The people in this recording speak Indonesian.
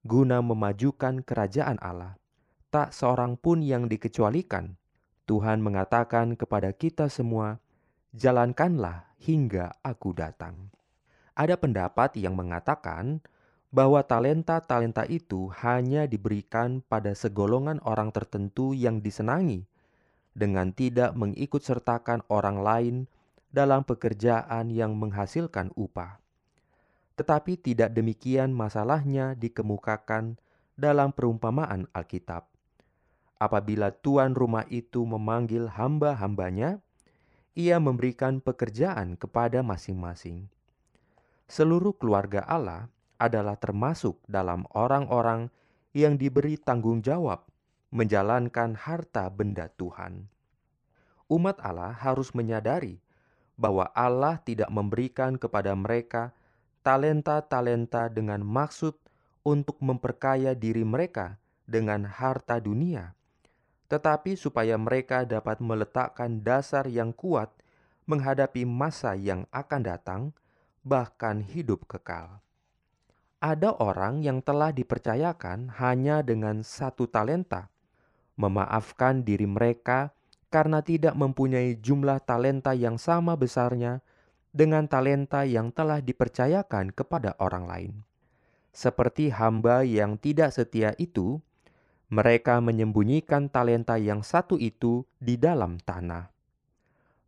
guna memajukan kerajaan Allah. Tak seorang pun yang dikecualikan, Tuhan mengatakan kepada kita semua, "Jalankanlah hingga Aku datang." Ada pendapat yang mengatakan bahwa talenta-talenta itu hanya diberikan pada segolongan orang tertentu yang disenangi, dengan tidak mengikutsertakan orang lain. Dalam pekerjaan yang menghasilkan upah, tetapi tidak demikian masalahnya dikemukakan dalam perumpamaan Alkitab. Apabila tuan rumah itu memanggil hamba-hambanya, ia memberikan pekerjaan kepada masing-masing. Seluruh keluarga Allah adalah termasuk dalam orang-orang yang diberi tanggung jawab menjalankan harta benda Tuhan. Umat Allah harus menyadari. Bahwa Allah tidak memberikan kepada mereka talenta-talenta dengan maksud untuk memperkaya diri mereka dengan harta dunia, tetapi supaya mereka dapat meletakkan dasar yang kuat menghadapi masa yang akan datang, bahkan hidup kekal. Ada orang yang telah dipercayakan hanya dengan satu talenta, memaafkan diri mereka. Karena tidak mempunyai jumlah talenta yang sama besarnya dengan talenta yang telah dipercayakan kepada orang lain, seperti hamba yang tidak setia itu, mereka menyembunyikan talenta yang satu itu di dalam tanah.